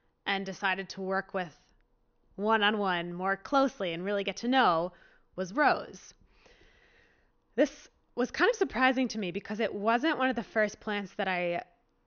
and decided to work with one on one more closely and really get to know was rose. This was kind of surprising to me because it wasn't one of the first plants that I.